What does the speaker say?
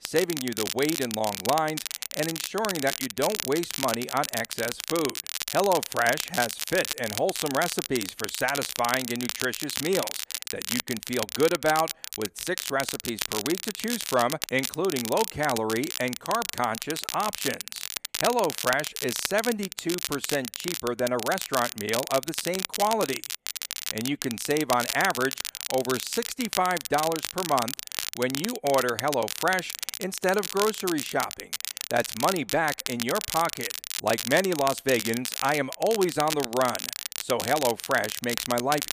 saving you the wait in long lines and ensuring that you don't waste money on excess food. HelloFresh has fit and wholesome recipes for satisfying and nutritious meals that you can feel good about with six recipes per week to choose from, including low-calorie and carb-conscious options. HelloFresh is 72% cheaper than a restaurant meal of the same quality. And you can save on average over $65 per month when you order HelloFresh instead of grocery shopping. That's money back in your pocket. Like many Las Vegans, I am always on the run. So HelloFresh makes my life